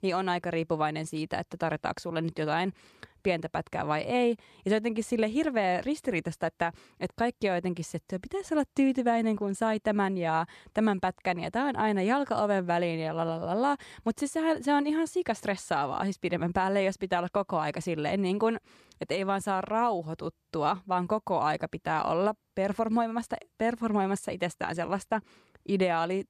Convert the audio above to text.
niin on aika riippuvainen siitä, että tarjotaanko sulle nyt jotain pientä pätkää vai ei. Ja se on jotenkin sille hirveä ristiriitasta, että, että kaikki on jotenkin se, että pitäisi olla tyytyväinen, kun sai tämän ja tämän pätkän ja tämä on aina jalka oven väliin ja la la la, la. Mutta siis sehän, se on ihan sika stressaavaa siis pidemmän päälle, jos pitää olla koko aika silleen niin kuin, että ei vaan saa rauhoituttua, vaan koko aika pitää olla performoimassa, performoimassa itsestään sellaista